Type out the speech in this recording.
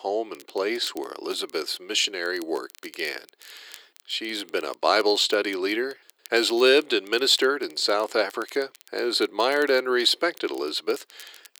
home and place where Elizabeth's missionary work began. She's been a Bible study leader, has lived and ministered in South Africa, has admired and respected Elizabeth.